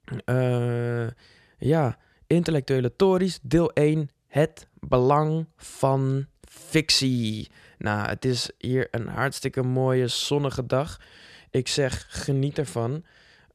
uh, Ja. Intellectuele Tories, deel 1. Het belang van fictie. Nou, het is hier een hartstikke mooie, zonnige dag. Ik zeg, geniet ervan.